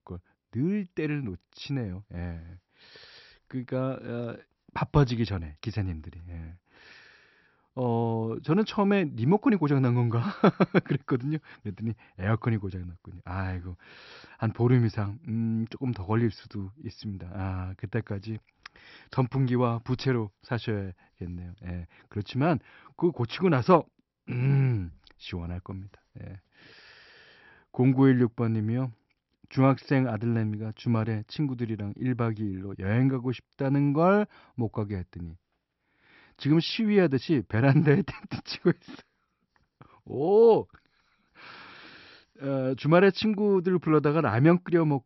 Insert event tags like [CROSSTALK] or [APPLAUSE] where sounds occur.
걸늘 때를 놓치네요. 예. 그러니까 어, 바빠지기 전에 기사님들이. 예. 어 저는 처음에 리모컨이 고장 난 건가 [LAUGHS] 그랬거든요. 그랬더니 에어컨이 고장났군요. 아이고한 보름 이상 음, 조금 더 걸릴 수도 있습니다. 아 그때까지. 선풍기와 부채로 사셔야겠네요 예, 그렇지만 그거 고치고 나서 음~ 시원할 겁니다 예. (0916번이며) 중학생 아들내미가 주말에 친구들이랑 (1박 2일로) 여행 가고 싶다는 걸못 가게 했더니 지금 시위하듯이 베란다에 텐트 치고 있어요 오~ 어, 주말에 친구들 불러다가 라면 끓여